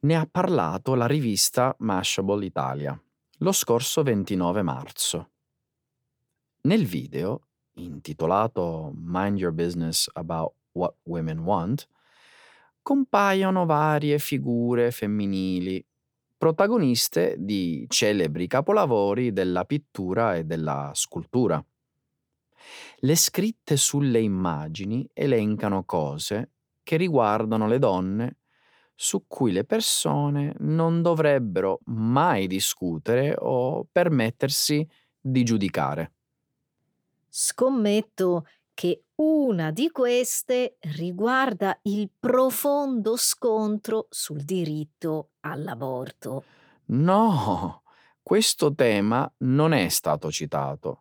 Ne ha parlato la rivista Mashable Italia lo scorso 29 marzo. Nel video intitolato Mind Your Business About What Women Want, compaiono varie figure femminili protagoniste di celebri capolavori della pittura e della scultura. Le scritte sulle immagini elencano cose che riguardano le donne su cui le persone non dovrebbero mai discutere o permettersi di giudicare. Scommetto che una di queste riguarda il profondo scontro sul diritto all'aborto. No, questo tema non è stato citato,